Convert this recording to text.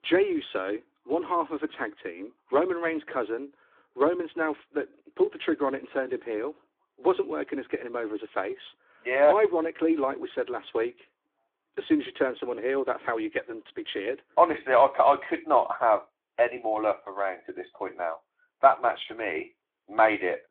Jay Uso, one half of a tag team, Roman Reigns' cousin. Roman's now f- that pulled the trigger on it and turned him heel. Wasn't working as getting him over as a face. Yeah. Ironically, like we said last week as soon as you turn someone heel that's how you get them to be cheered. honestly i, c- I could not have any more love for Reigns at this point now that match for me made it